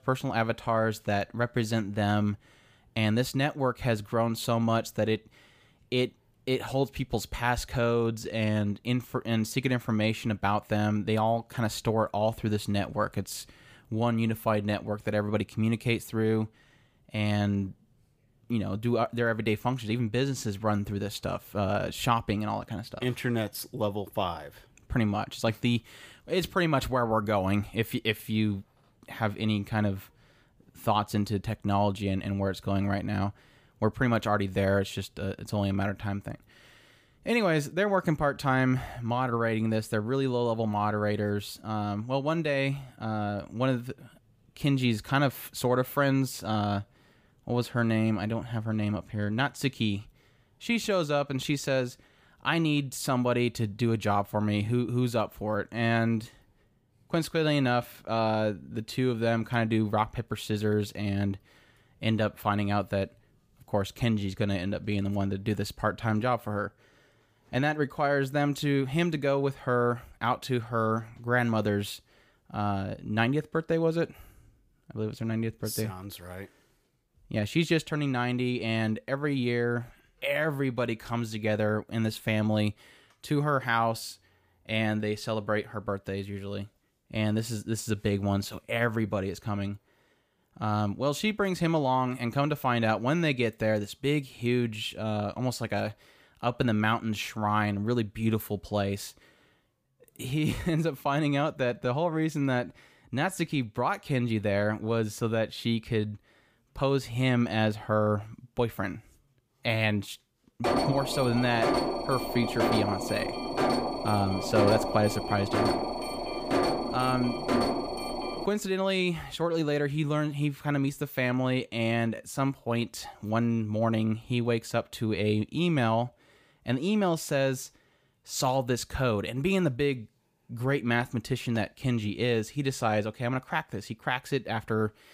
personal avatars that represent them, and this network has grown so much that it, it, it holds people's passcodes and infor- and secret information about them. They all kind of store it all through this network. It's one unified network that everybody communicates through and you know do their everyday functions, even businesses run through this stuff, uh, shopping and all that kind of stuff. Internet's level five. Pretty much, it's like the, it's pretty much where we're going. If if you have any kind of thoughts into technology and, and where it's going right now, we're pretty much already there. It's just a, it's only a matter of time thing. Anyways, they're working part time moderating this. They're really low level moderators. Um, well, one day, uh, one of Kinji's kind of sort of friends, uh, what was her name? I don't have her name up here. Natsuki. She shows up and she says. I need somebody to do a job for me who who's up for it and coincidentally enough uh the two of them kind of do rock paper scissors and end up finding out that of course Kenji's going to end up being the one to do this part-time job for her. And that requires them to him to go with her out to her grandmother's uh 90th birthday was it? I believe it's her 90th birthday. Sounds right. Yeah, she's just turning 90 and every year everybody comes together in this family to her house and they celebrate her birthdays usually and this is this is a big one so everybody is coming um, well she brings him along and come to find out when they get there this big huge uh, almost like a up in the mountain shrine really beautiful place he ends up finding out that the whole reason that natsuki brought kenji there was so that she could pose him as her boyfriend and more so than that, her future fiance. Um, so that's quite a surprise to him. Um, coincidentally, shortly later, he learns he kind of meets the family. And at some point, one morning, he wakes up to a email, and the email says, "Solve this code." And being the big, great mathematician that Kenji is, he decides, "Okay, I'm gonna crack this." He cracks it after